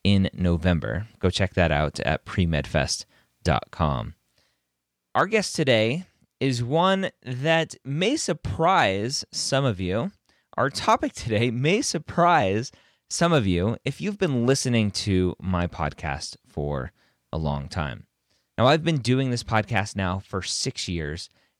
in November. Go check that out at premedfest.com. Our guest today is one that may surprise some of you. Our topic today may surprise some of you if you've been listening to my podcast for a long time. Now, I've been doing this podcast now for six years